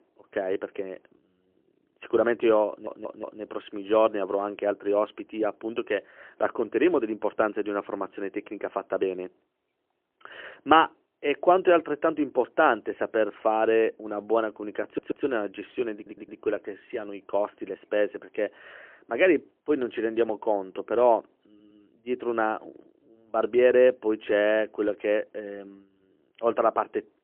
ok perché Sicuramente io nei prossimi giorni avrò anche altri ospiti appunto che racconteremo dell'importanza di una formazione tecnica fatta bene. Ma è quanto è altrettanto importante saper fare una buona comunicazione una gestione di quelli che siano i costi, le spese, perché magari poi non ci rendiamo conto, però dietro una, un barbiere poi c'è quello che ehm, oltre alla parte